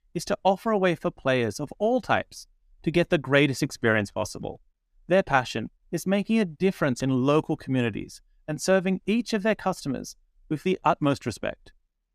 is to offer a way for players of all types to get the greatest experience possible. Their passion is making a difference in local communities and serving each of their customers with the utmost respect.